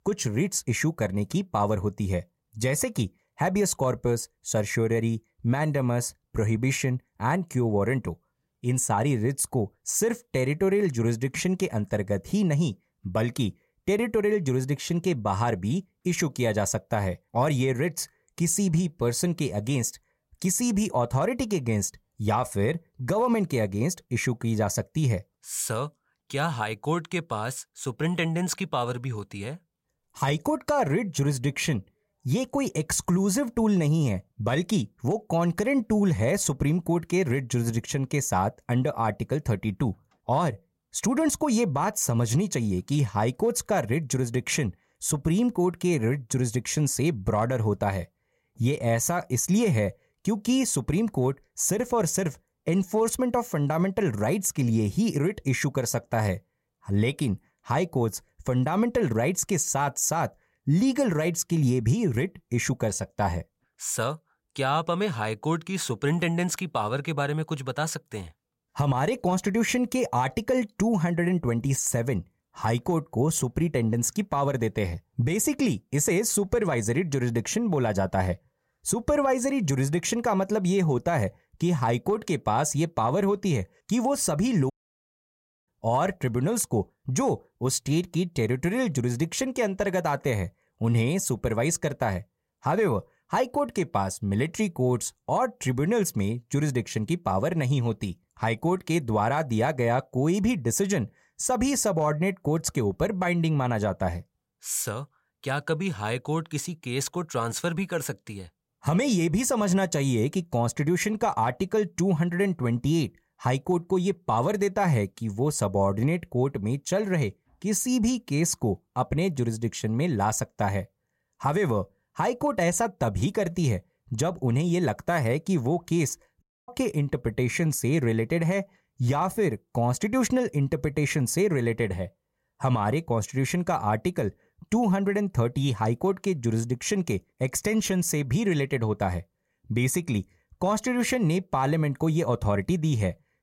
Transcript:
कुछ Ritz issue करने की पावर होती है जैसे कि habeas corpus mandamus prohibition and in सारी रिट्स को सिर्फ टेरिटोरियल के अंतर्गत ही नहीं बल्कि टेरिटोरियल जुरिस्डिक्शन के बाहर भी इशू किया जा सकता है और ये रिट्स किसी भी पर्सन के अगेंस्ट किसी भी अथॉरिटी के अगेंस्ट या फिर गवर्नमेंट के अगेंस्ट इशू की जा सकती है स क्या हाई कोर्ट के पास सुपरिंटेंडेंस की पावर भी होती है हाई कोर्ट का रिट जुरिस्डिक्शन ये कोई एक्सक्लूसिव टूल नहीं है बल्कि वो कॉन्करेंट टूल है सुप्रीम कोर्ट के रिट जुरिस्डिक्शन के साथ अंडर आर्टिकल 32 और स्टूडेंट्स को ये बात समझनी चाहिए कि हाई कोर्ट का रिट जुरिस्डिक्शन सुप्रीम कोर्ट के रिट जुरिस्डिक्शन से ब्रॉडर होता है ये ऐसा इसलिए है क्योंकि सुप्रीम कोर्ट सिर्फ और सिर्फ एनफोर्समेंट ऑफ फंडामेंटल राइट के लिए ही रिट इश्यू कर सकता है लेकिन हाई कोर्ट फंडामेंटल राइट के साथ साथ लीगल राइट के लिए भी रिट इशू कर सकता है सर क्या आप हमें हाई कोर्ट की सुपरिंटेंडेंस की पावर के बारे में कुछ बता सकते हैं हमारे कॉन्स्टिट्यूशन के आर्टिकल 227 हाई कोर्ट को सुपरिटेंडेंस की पावर देते हैं बेसिकली इसे सुपरवाइजरीशन बोला जाता है सुपरवाइजरी जुरशन का मतलब ये होता है कि हाई कोर्ट के पास ये पावर होती है कि वो सभी लोअर और ट्रिब्यूनल्स को जो उस स्टेट की टेरिटोरियल जुरिस्डिक्शन के अंतर्गत आते हैं उन्हें सुपरवाइज करता है हावे वह कोर्ट के पास मिलिट्री कोर्ट्स और ट्रिब्यूनल्स में जुरिस्डिक्शन की पावर नहीं होती हाई कोर्ट के द्वारा दिया गया कोई भी डिसीजन सभी सब ऑर्डिनेट कोर्ट्स के ऊपर बाइंडिंग माना जाता है सर क्या कभी हाई कोर्ट किसी केस को ट्रांसफर भी कर सकती है हमें यह भी समझना चाहिए कि कॉन्स्टिट्यूशन का आर्टिकल 228 हाई कोर्ट को यह पावर देता है कि वो सबऑर्डिनेट कोर्ट में चल रहे किसी भी केस को अपने में ला सकता है। हवे वह हाईकोर्ट ऐसा तभी करती है जब उन्हें यह लगता है कि वो केस लॉ के इंटरप्रिटेशन से रिलेटेड है या फिर कॉन्स्टिट्यूशनल इंटरप्रिटेशन से रिलेटेड है हमारे कॉन्स्टिट्यूशन का आर्टिकल 230 हाई कोर्ट के हाईकोर्ट के एक्सटेंशन से भी रिलेटेड होता है बेसिकली कॉन्स्टिट्यूशन ने पार्लियामेंट को यह अथॉरिटी दी है